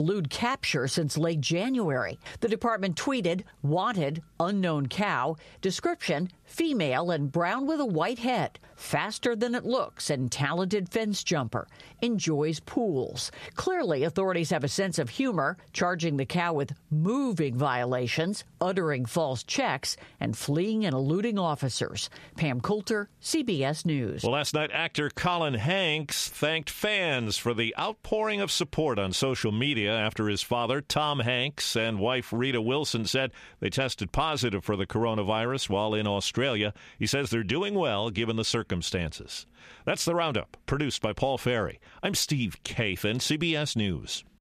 capture since late January. The department tweeted Wanted, unknown cow, description, female and brown with a white head, faster than it looks, and talented fence jumper. Enjoys pools. Clearly, authorities have a sense of humor, charging the cow with moving violations, uttering false checks, and fleeing and eluding officers. Pam Coulter, CBS News. Well, last night, actor Colin Hanks thanked fans for the outpouring of support on social media after his father, Tom Hanks, and wife, Rita Wilson, said they tested positive for the coronavirus while in Australia. He says they're doing well given the circumstances. That's The Roundup, produced by Paul Ferry. I'm Steve Kathan, CBS News.